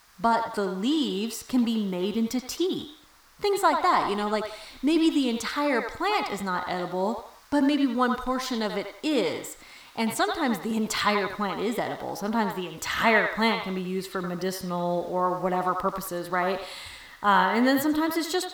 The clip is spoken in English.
but the leaves can be made into tea. Things like that, you know, like maybe the entire plant is not edible but maybe one portion of it is and sometimes the entire plant is edible sometimes the entire plant can be used for medicinal or whatever purposes right uh, and then sometimes it's just